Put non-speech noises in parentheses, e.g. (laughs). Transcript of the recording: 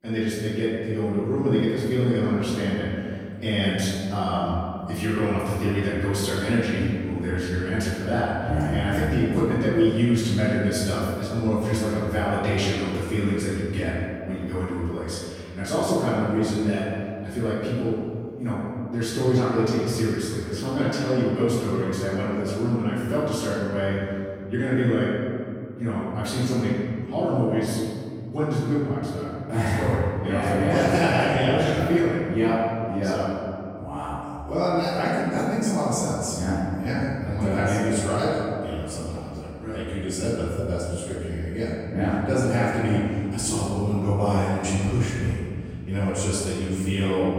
and they just they get they go into a room and they get this feeling and they don't understand it. And um if you're going off the theory that ghosts are energy, well, there's your answer for that. Right. And I think the equipment that we use to measure this stuff is more of just like a validation of the feelings that you get when you go into a place. And it's also kind of the reason that I feel like people, you know, their stories aren't really taken seriously. Cause if I'm going to tell you a ghost story and say, I went into this room and I felt a certain way, you're going to be like, you know, I've seen so many horror movies. When does the good part start? The story, you (laughs) yeah, know, it like, yeah. well, (laughs) was, that was, just, (laughs) yeah, was yeah. just a feeling. Yep. Yeah. So, wow well and I, I could that makes a lot of sense yeah yeah i'm it like does. how do you describe it you know sometimes like right. like you just said that's the best description you're gonna get yeah it doesn't have to be i saw the woman go by and then she pushed me you know it's just that you feel